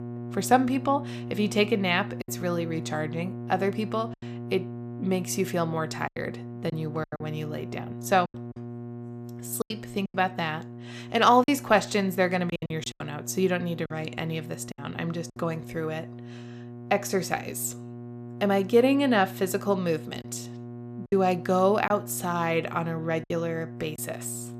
for some people if you take a nap it's really recharging other people it makes you feel more tired than you were when you laid down so Sleep, think about that. And all these questions, they're going to be in your show notes, so you don't need to write any of this down. I'm just going through it. Exercise Am I getting enough physical movement? Do I go outside on a regular basis?